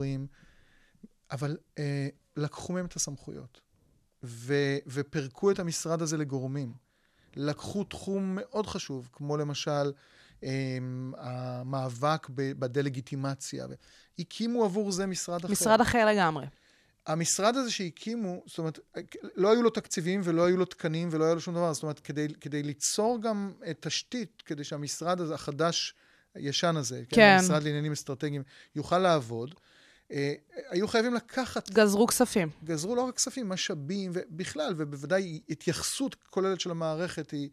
אבל אה, לקחו מהם את הסמכויות ו- ופירקו את המשרד הזה לגורמים. לקחו תחום מאוד חשוב, כמו למשל אה, המאבק ב- בדה-לגיטימציה. הקימו עבור זה משרד אחר. משרד אחר לגמרי. המשרד הזה שהקימו, זאת אומרת, לא היו לו תקציבים ולא היו לו תקנים ולא היה לו שום דבר. זאת אומרת, כדי, כדי ליצור גם תשתית כדי שהמשרד הזה, החדש-ישן הזה, כדי כן. המשרד לעניינים אסטרטגיים, יוכל לעבוד, היו חייבים לקחת... גזרו כספים. גזרו לא רק כספים, משאבים, ובכלל, ובוודאי התייחסות כוללת של המערכת היא...